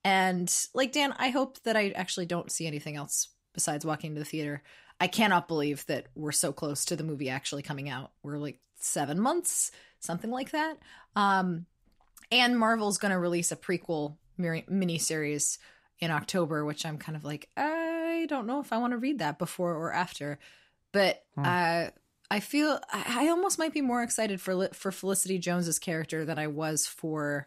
and like dan i hope that i actually don't see anything else besides walking to the theater i cannot believe that we're so close to the movie actually coming out we're like seven months something like that um and marvel's gonna release a prequel mir- mini series in october which i'm kind of like i don't know if i want to read that before or after but hmm. uh I feel I almost might be more excited for for Felicity Jones's character than I was for